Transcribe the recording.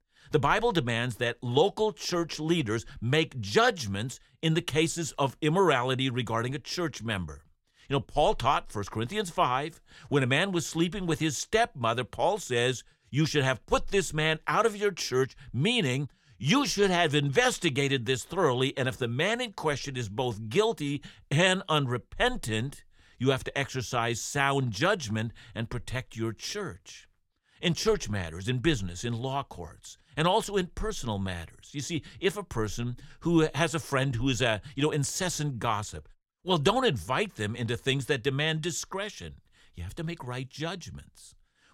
The Bible demands that local church leaders make judgments in the cases of immorality regarding a church member. You know, Paul taught 1 Corinthians 5 when a man was sleeping with his stepmother, Paul says, You should have put this man out of your church, meaning, you should have investigated this thoroughly and if the man in question is both guilty and unrepentant you have to exercise sound judgment and protect your church in church matters in business in law courts and also in personal matters you see if a person who has a friend who is a you know incessant gossip well don't invite them into things that demand discretion you have to make right judgments